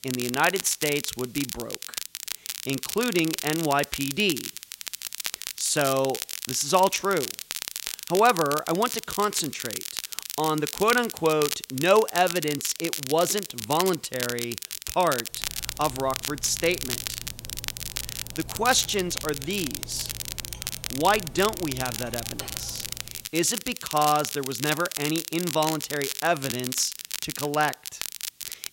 in the United States would be broke, including NYPD. So, this is all true. However, I want to concentrate on the quote unquote no evidence it wasn't voluntary part of Rockford's statement. The questions are these Why don't we have that evidence? Is it because there was never any involuntary evidence to collect?